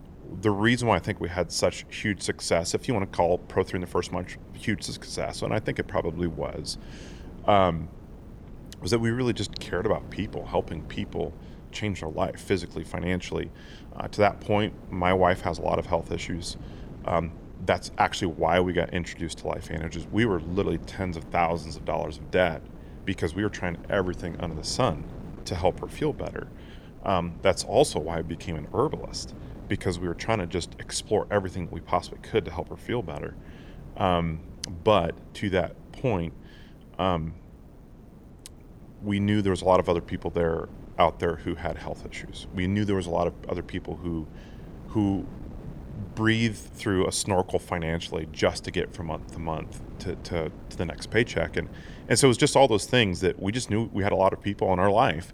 the reason why i think we had such huge success if you want to call pro 3 in the first month huge success and i think it probably was um, was that we really just cared about people helping people change their life physically financially uh, to that point my wife has a lot of health issues um, that's actually why we got introduced to life energies we were literally tens of thousands of dollars of debt because we were trying everything under the sun to help her feel better um, that's also why i became an herbalist because we were trying to just explore everything that we possibly could to help her feel better, um, but to that point, um, we knew there was a lot of other people there out there who had health issues. We knew there was a lot of other people who who breathe through a snorkel financially just to get from month to month to, to, to the next paycheck, and and so it was just all those things that we just knew we had a lot of people in our life.